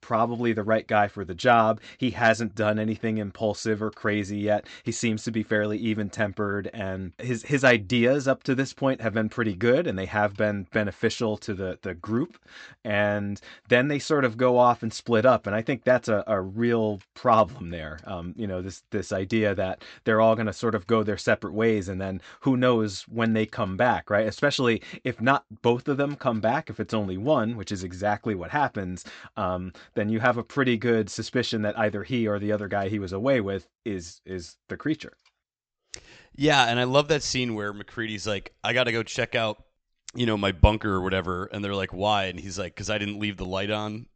probably the right guy for the job. He hasn't done anything impulsive or crazy yet. He seems to be fairly even-tempered, and his his ideas up to this point have been pretty good, and they have been beneficial to the, the group. And then they sort of go off and split up, and I think that's a, a real problem. There, um, you know, this this idea that they're all going to sort of go their separate ways, and then who knows when they come back, right? Especially if not both of them come back, if it's only one, which is exactly what happens, um, then you have a pretty good suspicion that either he or the other guy he was away with is, is the creature. Yeah. And I love that scene where McCready's like, I got to go check out, you know, my bunker or whatever. And they're like, why? And he's like, because I didn't leave the light on.